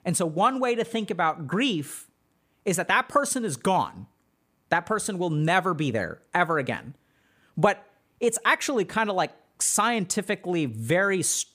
And so one way to think about grief is that that person is gone. That person will never be there ever again. But it's actually kind of like scientifically very st-